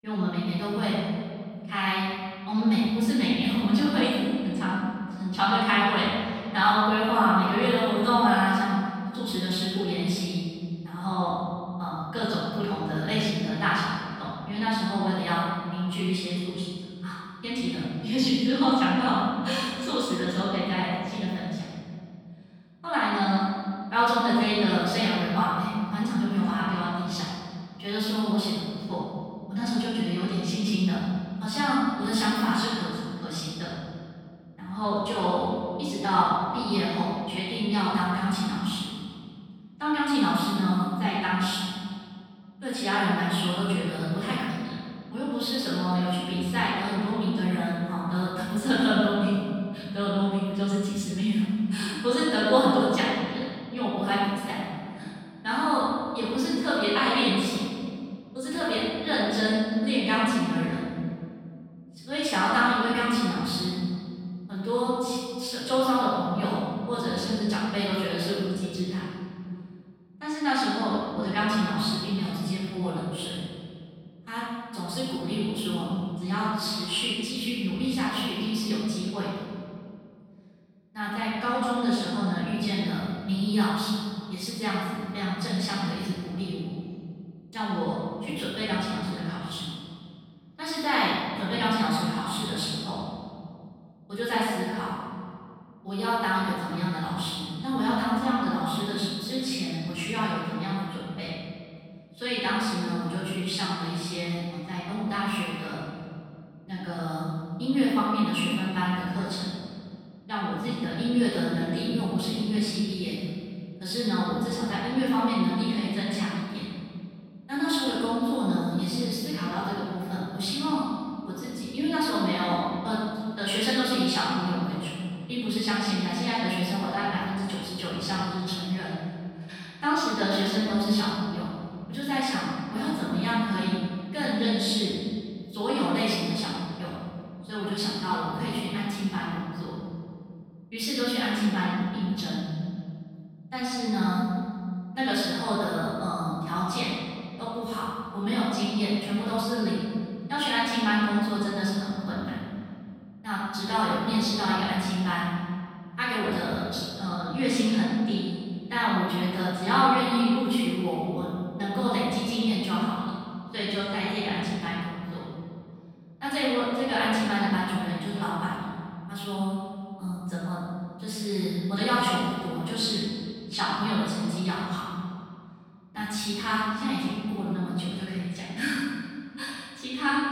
因为我们每年都会开，哦、我们每不是每年，我们就会一直很长很长的开会，然后规划每个月的活动啊，像素食的食谱研习，然后。呃，各种不同的类型的大小活动，因为那时候为了要凝聚一些素食者啊，偏题了。也许之后讲到素食的时候，可以再仔细的分享。后来呢，高中的这一个生涯规划，哎，团长就没有把它丢到地上，觉得说我写的不错，我那时候就觉得有点信心的，好像我的想法是可可行的。然后就一直到毕业后，决定要当钢琴老师。当钢琴老师呢，在当时对其他人来说都觉得不太可能。我又不是什么有去比赛得很多名的人，好，得他不是得很多名，得很多名不就是几十名了？不是得过很多奖的人，因为我不爱比赛嘛。然后也不是特别爱练琴，不是特别认真练钢琴的人。所以想要当一位钢琴老师，很多周遭的朋友或者甚至长辈都觉得是无稽之谈。但是那时候，我的钢琴老师并没有直接泼我冷水，他总是鼓励我说：“嗯，只要持续继续努力下去，一定是有机会的。”那在高中的时候呢，遇见了明仪老师，也是这样子非常正向的一直鼓励我，让我去准备钢琴老师的考试。但是在准备钢琴老师考试的时候，我就在思考。我要当一个怎么样的老师？那我要当这样的老师的之前，我需要有怎么样的准备？所以当时呢，我就去上了一些啊、呃，在东武大学的那个音乐方面的学分班的课程，让我自己的音乐的能力，因为我不是音乐系毕业的，可是呢，我至少在音乐方面能力可以增强一点。那那时候的工作呢，也是思考到这个部分，我希望我自己，因为那时候没有呃的学生都是以小朋友为主。并不是像现在，现在的学生我大概百分之九十九以上都是成人，当时的学生都是小朋友，我就在想我要怎么样可以更认识所有类型的小朋友，所以我就想到了我可以去安亲班工作，于是就去安亲班应征，但是呢，那个时候的呃条件都不好，我没有经验，全部都是零，要去安亲班工作真的是很困难。那直到有面试到一个安亲班，他给我的呃月薪很低，但我觉得只要愿意录取我，我能够累积经验就好了，所以就在这个安亲班工作。那这个、我这个安亲班的班主任，也就是老板呢，他说：“嗯、呃，怎么就是我的要求不多，就是小朋友的成绩要好。那其他现在已经过了那么久，就可以讲 其他。”